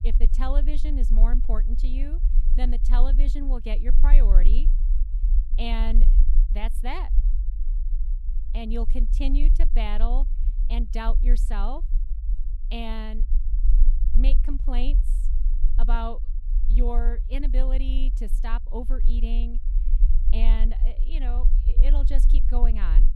if the television is more important to you, then the television will get your priority. And that's that. And you'll continue to battle and doubt yourself and make complaints about your inability to stop overeating. And, you know, it'll just keep going on.